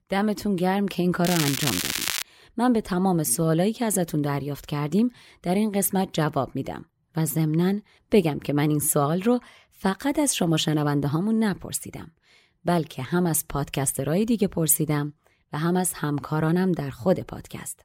دمتون گرم که این کار را انجام دادین من به تمام سوالایی که ازتون دریافت کردیم در این قسمت جواب میدم و ضمناً بگم که من این سوال رو فقط از شما شنونده هامون نپرسیدم بلکه هم از پادکسترهای دیگه پرسیدم و هم از همکارانم در خود پادکست